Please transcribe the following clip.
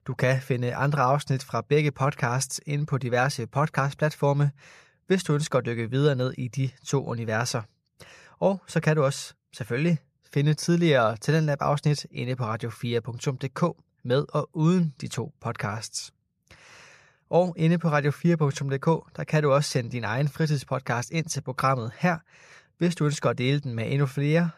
Du kan finde andre afsnit fra begge podcasts inde på diverse podcastplatforme, hvis du ønsker at dykke videre ned i de to universer. Og så kan du også selvfølgelig finde tidligere til afsnit inde på radio4.dk med og uden de to podcasts. Og inde på radio4.dk, der kan du også sende din egen fritidspodcast ind til programmet her, hvis du ønsker at dele den med endnu flere,